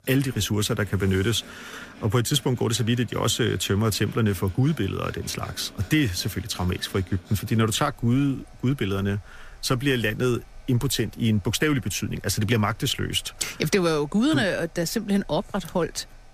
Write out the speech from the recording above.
alle de ressourcer, der kan benyttes. Og på et tidspunkt går det så vidt, at de også tømmer templerne for gudbilleder og den slags. Og det er selvfølgelig traumatisk for Ægypten, fordi når du tager gud, så bliver landet impotent i en bogstavelig betydning. Altså, det bliver magtesløst. Ja, det var jo guderne, der simpelthen opretholdt